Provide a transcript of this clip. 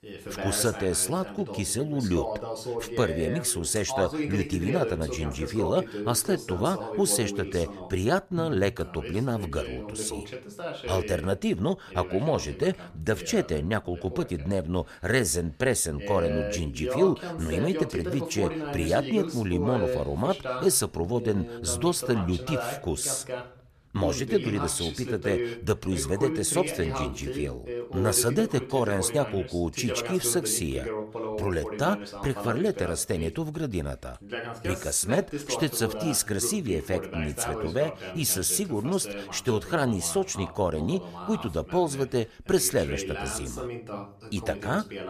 Вкусът е сладко-кисело-люд. В първия миг се усеща лютивината на джинджифила, а след това усещате приятна лека топлина в гърлото си. Алтернативно, ако можете, да вчете няколко пъти дневно резен пресен корен от джинджифил, но имайте предвид, че приятният му лимонов аромат е съпроводен с доста лютив вкус. Можете дори да се опитате да произведете собствен джинджифил. Насадете корен с няколко очички в саксия – пролетта прехвърлете растението в градината. При късмет ще цъфти с красиви ефектни цветове и със сигурност ще отхрани сочни корени, които да ползвате през следващата зима. И така,